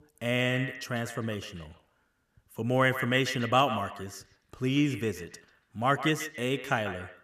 and transformational. For more information about Marcus, please visit